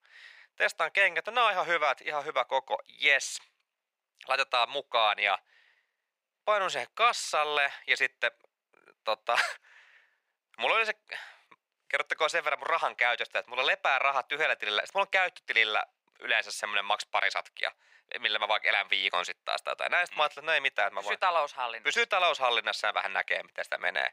Testaan kengät, no on ihan hyvät, ihan hyvä koko, yes. Laitetaan mukaan ja painun sen kassalle ja sitten tota, mulla oli se, kerrotteko sen verran mun rahan käytöstä, että mulla lepää rahat yhdellä tilillä, sitten mulla on käyttötilillä yleensä semmoinen maks pari satkia, millä mä vaikka elän viikon sitten taas tai jotain. Näin mm. mä ajattelin, että no ei mitään. Että mä Pysy voin. taloushallinnassa. Pysy taloushallinnassa ja vähän näkee, miten sitä menee.